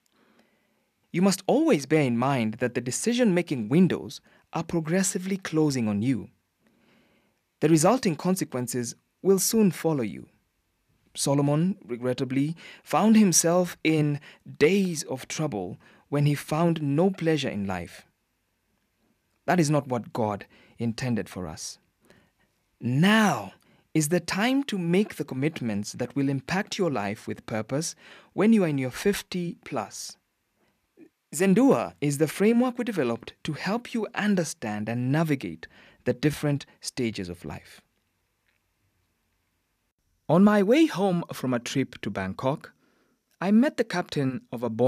you must always bear in mind that the decision-making windows are progressively closing on you the resulting consequences will soon follow you solomon regrettably found himself in days of trouble when he found no pleasure in life that is not what god intended for us now is the time to make the commitments that will impact your life with purpose when you are in your 50 plus. Zendua is the framework we developed to help you understand and navigate the different stages of life. On my way home from a trip to Bangkok, I met the captain of a